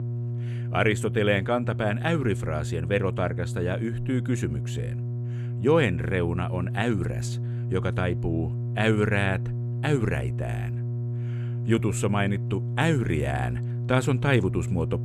Aristoteleen kantapään äyrifraasien verotarkastaja yhtyy kysymykseen. Joen reuna on äyräs, joka taipuu äyräät äyräitään. Jutussa mainittu äyriään taas on taivutusmuoto